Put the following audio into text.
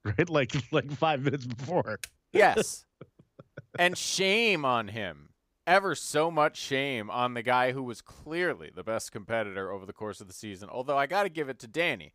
right? like like five minutes before, yes. and shame on him. Ever so much shame on the guy who was clearly the best competitor over the course of the season, although I gotta give it to Danny.